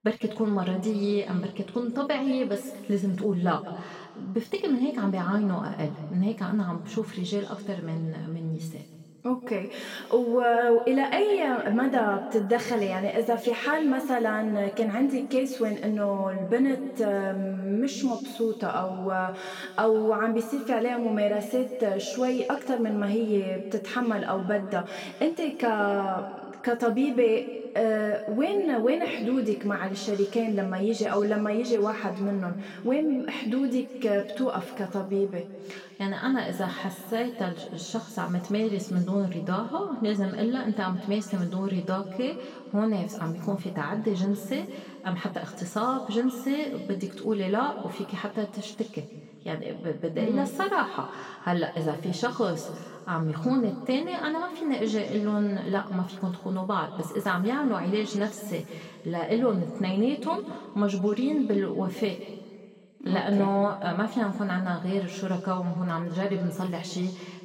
بركة تكون مرضية أم بركة تكون طبيعية بس لازم تقول لا بفتكر من هيك عم بيعاينوا أقل من هيك أنا عم بشوف رجال اكثر من من نساء اوكي والى اي مدى بتتدخلي يعني اذا في حال مثلا كان عندي كيس وين انه البنت مش مبسوطه او او عم بيصير في عليها ممارسات شوي اكثر من ما هي بتتحمل او بدها انت ك كطبيبه وين وين حدودك مع الشريكين لما يجي او لما يجي واحد منهم وين حدودك بتوقف كطبيبه يعني انا اذا حسيت الشخص عم تمارس من دون رضاها لازم الا انت عم تمارس من دون رضاك هون عم بيكون في تعدي جنسي ام حتى اغتصاب جنسي بدك تقولي لا وفيك حتى تشتكي يعني بدال الصراحة هلأ إذا في شخص عم يخون الثاني أنا ما فيني أجي لأ ما فيكم تخونوا بعض بس إذا عم يعملوا علاج نفسي لإلهم تنيناتهم مجبورين بالوفاء أوكي. لانه ما فينا نكون عنا غير شركاء ونكون عم نجرب نصلح شيء